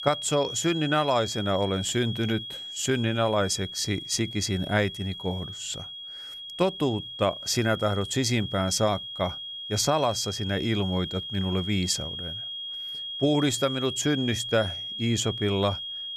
Katso, synnin alaisena olen syntynyt, synnin alaiseksi sikisin äitini kohdussa. Totuutta sinä tahdot sisimpään saakka ja salassa sinä ilmoitat minulle viisauden. Puhdista minut synnystä, Iisopilla,